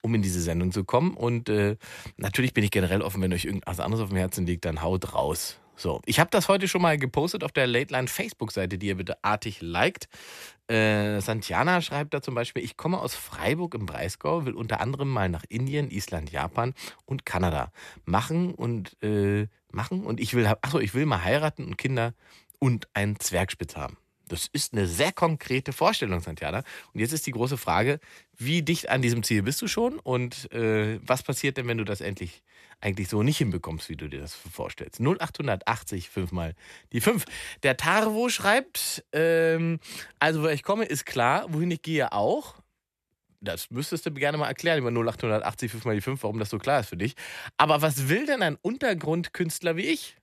um in diese Sendung zu kommen. Und natürlich bin ich generell offen, wenn euch irgendwas anderes auf dem Herzen liegt, dann haut raus. So, ich habe das heute schon mal gepostet auf der Lateline Facebook-Seite, die ihr bitte artig liked. Äh, Santjana schreibt da zum Beispiel, ich komme aus Freiburg im Breisgau, will unter anderem mal nach Indien, Island, Japan und Kanada machen und äh, machen und ich will hab, achso, ich will mal heiraten und Kinder und einen Zwergspitz haben. Das ist eine sehr konkrete Vorstellung, Santjana. Und jetzt ist die große Frage, wie dicht an diesem Ziel bist du schon und äh, was passiert denn, wenn du das endlich... Eigentlich so nicht hinbekommst, wie du dir das vorstellst. 0,880, 5 mal die 5. Der Tarwo schreibt, ähm, also wo ich komme, ist klar, wohin ich gehe auch. Das müsstest du gerne mal erklären, über 0880 5 mal die 5 warum das so klar ist für dich. Aber was will denn ein Untergrundkünstler wie ich?